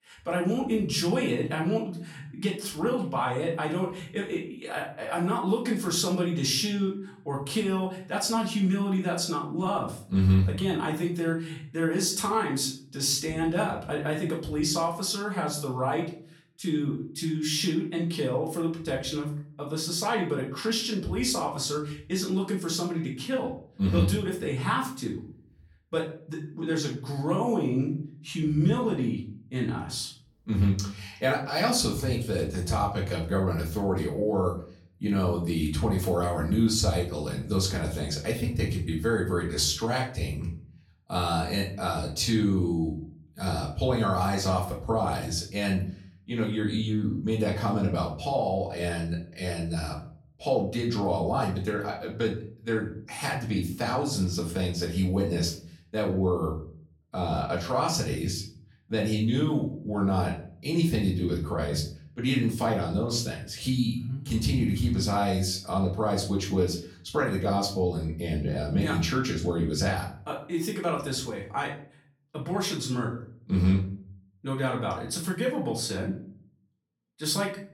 but i won't enjoy it i won't get thrilled by it i don't it, it, I, i'm not looking for somebody to shoot or kill that's not humility that's not love mm-hmm. again i think there there is times to stand up I, I think a police officer has the right to to shoot and kill for the protection of of the society but a christian police officer isn't looking for somebody to kill Mm-hmm. they'll do it if they have to but th- there's a growing humility in us mm-hmm. and i also think that the topic of government authority or you know the 24 hour news cycle and those kind of things i think they could be very very distracting uh, uh to uh pulling our eyes off the prize and you know you you made that comment about paul and and uh paul did draw a line but there uh, but there had to be thousands of things that he witnessed that were uh, atrocities that he knew were not anything to do with Christ, but he didn't fight on those things. He mm-hmm. continued to keep his eyes on the prize, which was spreading the gospel and, and uh, making yeah. churches where he was at. Uh, you think about it this way I, abortion's murder, mm-hmm. no doubt about it. It's a forgivable sin, just like